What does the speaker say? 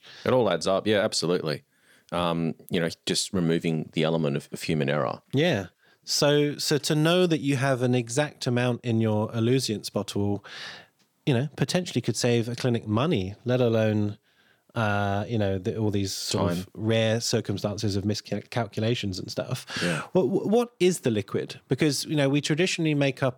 It all adds up. Yeah, absolutely. Um, you know, just removing the element of, of human error. Yeah. So, so, to know that you have an exact amount in your illusions bottle, you know, potentially could save a clinic money, let alone, uh, you know, the, all these sort Time. of rare circumstances of miscalculations and stuff. Yeah. What, what is the liquid? Because, you know, we traditionally make